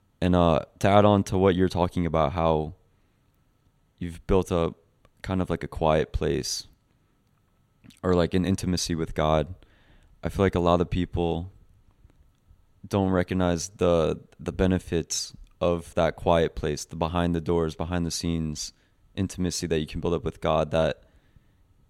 and uh to add on to what you're talking about how you've built up kind of like a quiet place or like an intimacy with god i feel like a lot of people don't recognize the the benefits of that quiet place, the behind the doors, behind the scenes, intimacy that you can build up with God. That